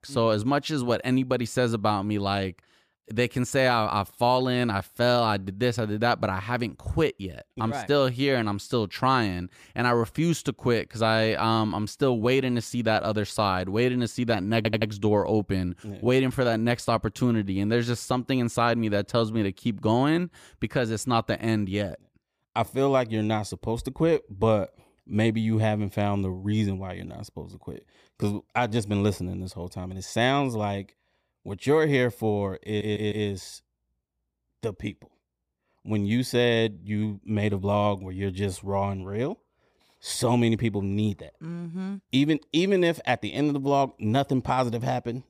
So, as much as what anybody says about me, like, they can say, I, I've fallen, I fell, I did this, I did that, but I haven't quit yet. I'm right. still here and I'm still trying. And I refuse to quit because um, I'm still waiting to see that other side, waiting to see that next door open, yeah. waiting for that next opportunity. And there's just something inside me that tells me to keep going because it's not the end yet. I feel like you're not supposed to quit, but maybe you haven't found the reason why you're not supposed to quit. Because I've just been listening this whole time and it sounds like what you're here for is the people when you said you made a vlog where you're just raw and real so many people need that mm-hmm. even even if at the end of the vlog nothing positive happened